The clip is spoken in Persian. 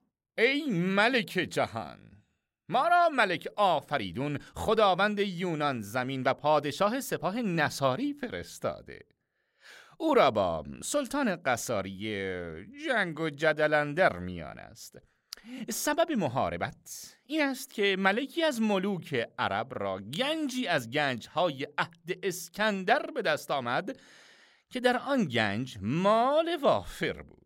ای ملک جهان ما را ملک آفریدون خداوند یونان زمین و پادشاه سپاه نصاری فرستاده. او را با سلطان قصاری جنگ و جدلندر میان است. سبب محاربت این است که ملکی از ملوک عرب را گنجی از گنجهای عهد اسکندر به دست آمد که در آن گنج مال وافر